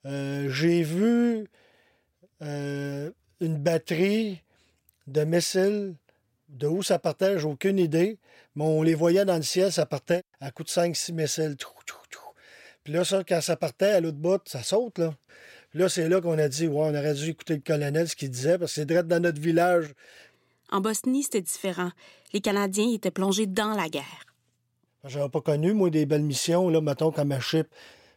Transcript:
j'ai vu euh, une batterie de missiles de où ça partage aucune idée. Bon, on les voyait dans le ciel, ça partait à coups de cinq, six missiles, tout, tout, tout. Puis là, ça, quand ça partait, à l'autre bout, ça saute, là. Puis là, c'est là qu'on a dit wow, on aurait dû écouter le colonel, ce qu'il disait, parce que c'est direct dans notre village. En Bosnie, c'était différent. Les Canadiens étaient plongés dans la guerre. J'avais pas connu, moi, des belles missions, là, mettons, comme ma ship.